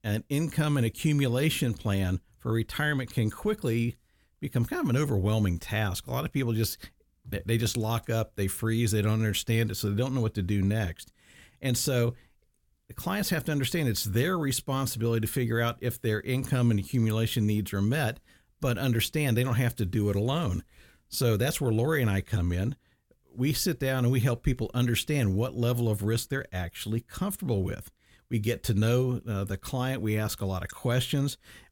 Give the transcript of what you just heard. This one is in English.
an income and accumulation plan for retirement can quickly become kind of an overwhelming task a lot of people just they just lock up they freeze they don't understand it so they don't know what to do next and so the clients have to understand it's their responsibility to figure out if their income and accumulation needs are met, but understand they don't have to do it alone. So that's where Lori and I come in. We sit down and we help people understand what level of risk they're actually comfortable with. We get to know uh, the client, we ask a lot of questions.